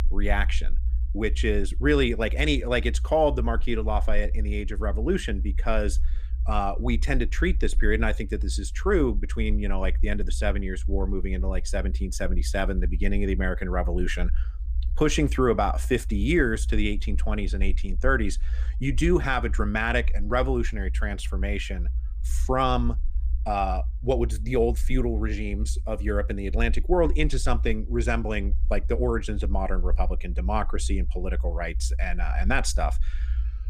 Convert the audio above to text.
reaction Which is really like any, like it's called the Marquis de Lafayette in the age of revolution because uh, we tend to treat this period. And I think that this is true between, you know, like the end of the Seven Years' War, moving into like 1777, the beginning of the American Revolution, pushing through about 50 years to the 1820s and 1830s. You do have a dramatic and revolutionary transformation from. Uh, what would the old feudal regimes of Europe and the Atlantic world into something resembling like the origins of modern republican democracy and political rights and uh, and that stuff?